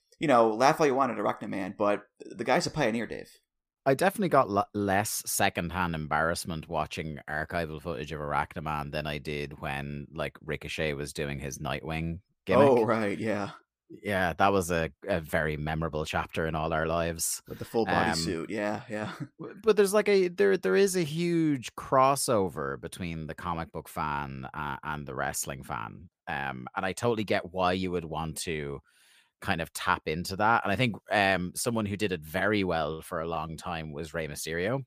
you know, laugh all you want at Arachnoman, but the guy's a pioneer, Dave. I definitely got l- less secondhand embarrassment watching archival footage of Arachnoman than I did when like Ricochet was doing his Nightwing gimmick. Oh, right, yeah. Yeah, that was a, a very memorable chapter in all our lives. With the full body um, suit. Yeah. Yeah. but there's like a there there is a huge crossover between the comic book fan uh, and the wrestling fan. Um, and I totally get why you would want to kind of tap into that. And I think um someone who did it very well for a long time was Ray Mysterio